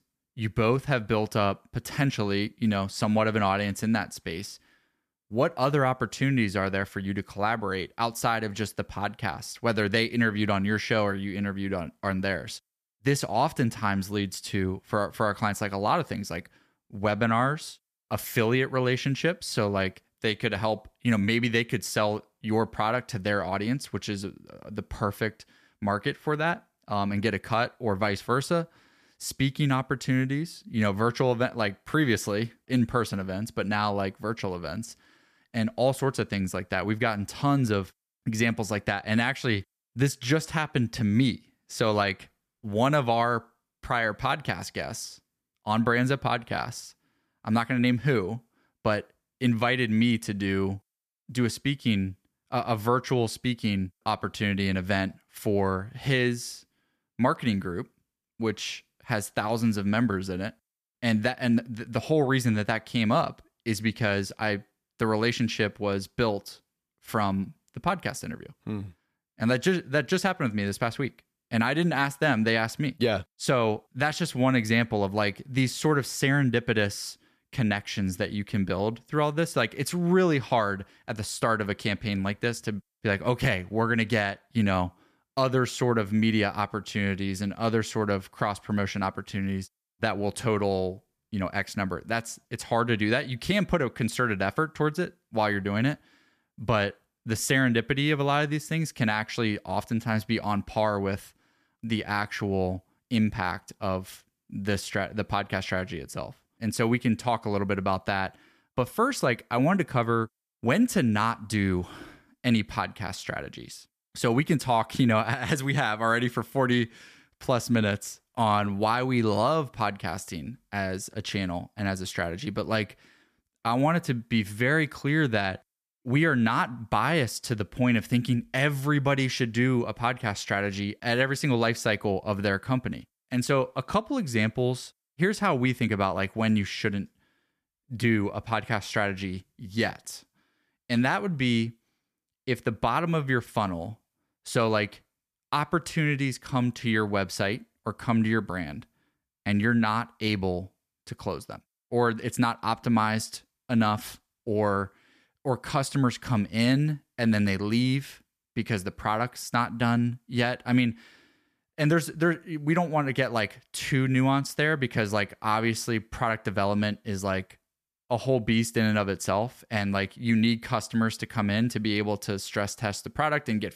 You both have built up potentially, you know, somewhat of an audience in that space. What other opportunities are there for you to collaborate outside of just the podcast? Whether they interviewed on your show or you interviewed on on theirs, this oftentimes leads to for our, for our clients like a lot of things like webinars, affiliate relationships. So like they could help, you know, maybe they could sell your product to their audience, which is the perfect market for that. Um, and get a cut or vice versa speaking opportunities you know virtual event like previously in person events but now like virtual events and all sorts of things like that we've gotten tons of examples like that and actually this just happened to me so like one of our prior podcast guests on brands of podcasts i'm not going to name who but invited me to do do a speaking a, a virtual speaking opportunity and event for his marketing group which has thousands of members in it and that and th- the whole reason that that came up is because i the relationship was built from the podcast interview hmm. and that just that just happened with me this past week and i didn't ask them they asked me yeah so that's just one example of like these sort of serendipitous connections that you can build through all this like it's really hard at the start of a campaign like this to be like okay we're going to get you know other sort of media opportunities and other sort of cross promotion opportunities that will total, you know, X number. That's it's hard to do that. You can put a concerted effort towards it while you're doing it, but the serendipity of a lot of these things can actually oftentimes be on par with the actual impact of the strat the podcast strategy itself. And so we can talk a little bit about that. But first, like I wanted to cover when to not do any podcast strategies. So we can talk, you know, as we have already for 40 plus minutes on why we love podcasting as a channel and as a strategy. But like I wanted to be very clear that we are not biased to the point of thinking everybody should do a podcast strategy at every single life cycle of their company. And so a couple examples. Here's how we think about like when you shouldn't do a podcast strategy yet. And that would be if the bottom of your funnel so like opportunities come to your website or come to your brand and you're not able to close them or it's not optimized enough or or customers come in and then they leave because the product's not done yet i mean and there's there we don't want to get like too nuanced there because like obviously product development is like a whole beast in and of itself and like you need customers to come in to be able to stress test the product and get